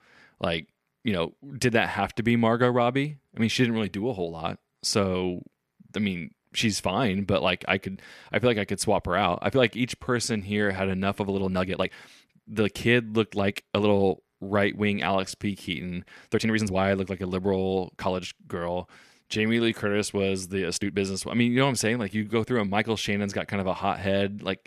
like. You know, did that have to be Margot Robbie? I mean, she didn't really do a whole lot. So I mean, she's fine, but like I could I feel like I could swap her out. I feel like each person here had enough of a little nugget. Like the kid looked like a little right wing Alex P. Keaton. Thirteen Reasons Why looked like a liberal college girl. Jamie Lee Curtis was the astute business. I mean, you know what I'm saying? Like you go through a Michael Shannon's got kind of a hot head. Like